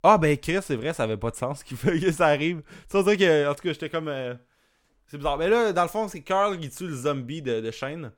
Ah, oh ben, Chris, c'est vrai, ça n'avait pas de sens qu'il fait que ça arrive. Ça, c'est vrai que, en tout cas, j'étais comme euh, C'est bizarre. Mais là, dans le fond, c'est Carl qui tue le zombie de, de Shane.